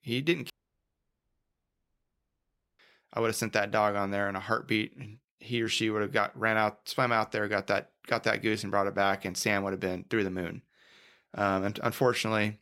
he didn't kill I would have sent that dog on there in a heartbeat and he or she would have got ran out, swam out there, got that, got that goose and brought it back and Sam would have been through the moon. Um, and unfortunately